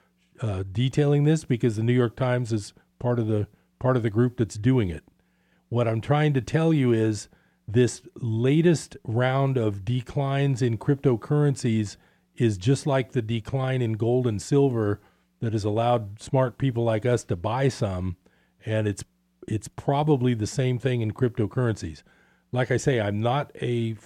uh, detailing this because the New York Times is part of, the, part of the group that's doing it. What I'm trying to tell you is this latest round of declines in cryptocurrencies is just like the decline in gold and silver. That has allowed smart people like us to buy some. And it's, it's probably the same thing in cryptocurrencies. Like I say, I'm not a